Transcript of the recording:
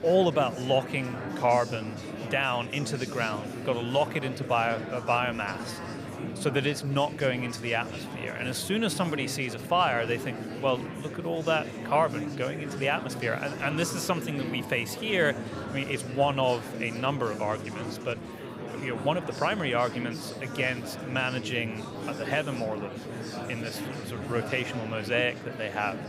all about locking carbon down into the ground. We've got to lock it into bio, uh, biomass so that it's not going into the atmosphere and as soon as somebody sees a fire they think well look at all that carbon going into the atmosphere and, and this is something that we face here i mean it's one of a number of arguments but you know one of the primary arguments against managing uh, the heather moorland in this sort of rotational mosaic that they have